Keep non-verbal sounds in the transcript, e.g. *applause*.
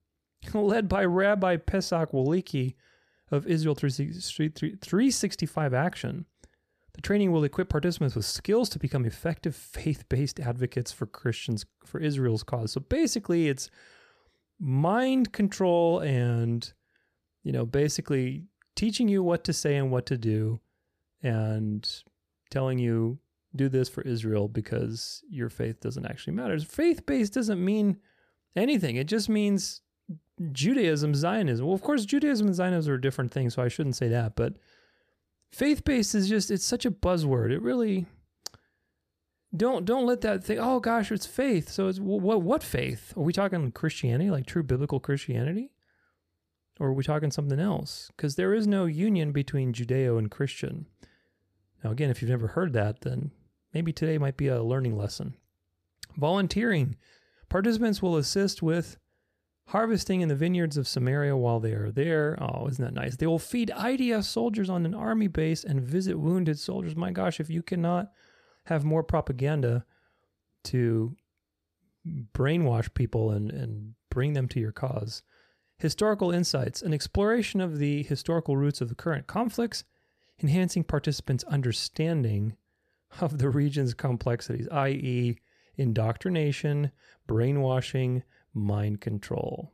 *laughs* led by rabbi pesach waliki of israel 365 action the training will equip participants with skills to become effective faith-based advocates for christians for israel's cause so basically it's mind control and you know basically teaching you what to say and what to do and telling you do this for Israel because your faith doesn't actually matter faith based doesn't mean anything it just means Judaism Zionism well of course Judaism and Zionism are different things so I shouldn't say that but faith based is just it's such a buzzword it really don't don't let that thing. Oh gosh, it's faith. So it's what what faith? Are we talking Christianity, like true biblical Christianity, or are we talking something else? Because there is no union between Judeo and Christian. Now again, if you've never heard that, then maybe today might be a learning lesson. Volunteering participants will assist with harvesting in the vineyards of Samaria while they are there. Oh, isn't that nice? They will feed IDF soldiers on an army base and visit wounded soldiers. My gosh, if you cannot. Have more propaganda to brainwash people and, and bring them to your cause. Historical insights, an exploration of the historical roots of the current conflicts, enhancing participants' understanding of the region's complexities, i.e., indoctrination, brainwashing, mind control